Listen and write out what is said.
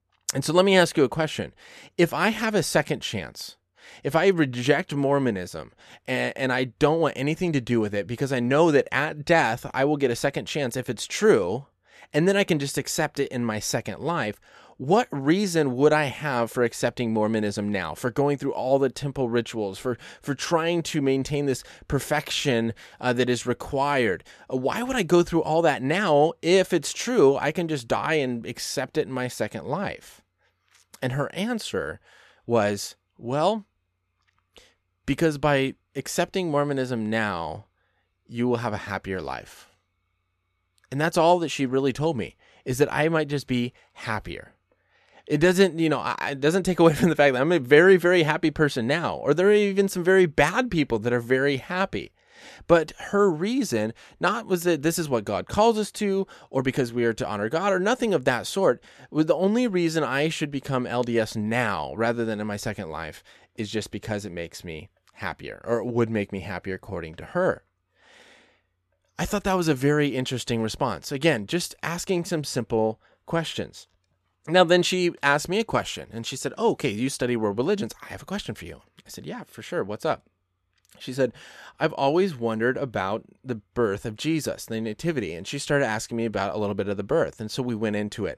And so let me ask you a question. If I have a second chance, if I reject Mormonism and, and I don't want anything to do with it because I know that at death I will get a second chance if it's true, and then I can just accept it in my second life, what reason would I have for accepting Mormonism now, for going through all the temple rituals, for, for trying to maintain this perfection uh, that is required? Why would I go through all that now if it's true? I can just die and accept it in my second life and her answer was well because by accepting mormonism now you will have a happier life and that's all that she really told me is that i might just be happier it doesn't you know it doesn't take away from the fact that i'm a very very happy person now or there are even some very bad people that are very happy but her reason not was that this is what god calls us to or because we are to honor god or nothing of that sort was the only reason i should become lds now rather than in my second life is just because it makes me happier or it would make me happier according to her i thought that was a very interesting response again just asking some simple questions now then she asked me a question and she said oh, okay you study world religions i have a question for you i said yeah for sure what's up she said, I've always wondered about the birth of Jesus, the Nativity. And she started asking me about a little bit of the birth. And so we went into it.